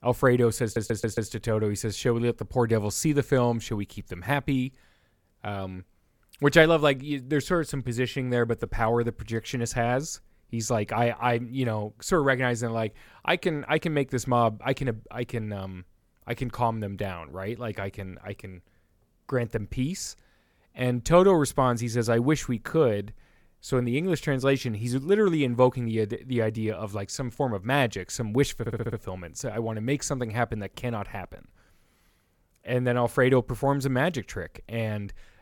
Alfredo says to Toto, he says, Shall we let the poor devil see the film? Shall we keep them happy? Um, which I love, like, you, there's sort of some positioning there, but the power the projectionist has he's like I, I you know sort of recognizing like i can i can make this mob i can i can um i can calm them down right like i can i can grant them peace and toto responds he says i wish we could so in the english translation he's literally invoking the, the idea of like some form of magic some wish fulfillment so i want to make something happen that cannot happen and then alfredo performs a magic trick and